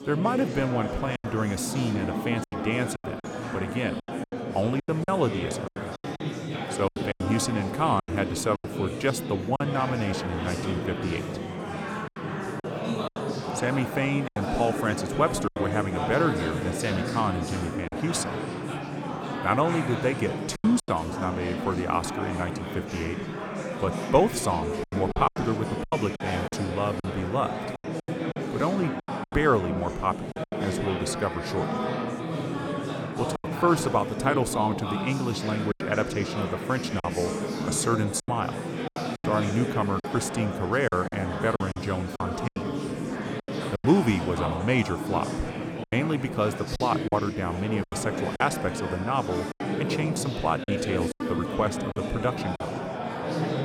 There might have been one planned during a scene at a fancy dance event, but again, only the melody is heard. So Van Heusen and Kahn had to settle for just the one nomination in 1958. Sammy Fain and Paul Francis Webster were having a better year than Sammy Kahn and Jimmy Van Heusen. Not only did they get two songs nominated for the Oscar in 1958, but both songs were more popular with the public than "To Love and Be Loved," but only barely more popular, as we'll discover shortly. We'll talk first about the title song to the English language adaptation of the French novel "A Certain Smile," starring newcomer Christine Carrere and veteran Joan Fontaine. The movie was a major flop, mainly because the plot watered down many of the sexual aspects of the novel and changed some plot details at the request of the production code.